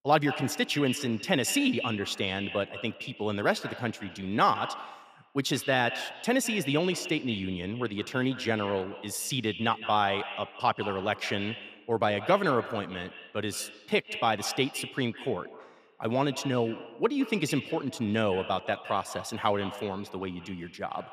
a lot of your constituents in Tennessee understand, but I think people in the rest of the country do not, which is that Tennessee is the only state in the union where the attorney general is seated not by a popular election or by a governor appointment, but is picked by the state Supreme Court. I wanted to know what do you think is important to know about that process and how it informs the way you do your job?